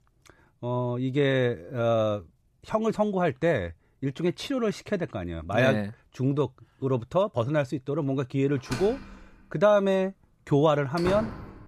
어 이게 어 형을 선고할 때. 일종의 치료를 시켜야 될거 아니에요. 마약 네. 중독으로부터 벗어날 수 있도록 뭔가 기회를 주고, 그 다음에 교화를 하면